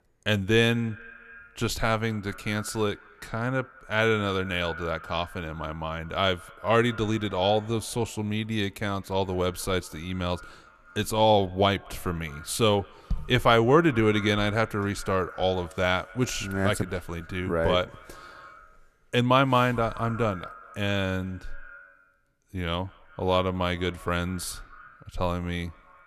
And then just having to cancel it kind of added another nail to that coffin in my mind. I've already deleted all the social media accounts, all the websites, the emails. It's all wiped for me. So if I were to do it again, I'd have to restart all of that, which That's I could a, definitely do. Right. But in my mind, I'm done, and you know, a lot of my good friends are telling me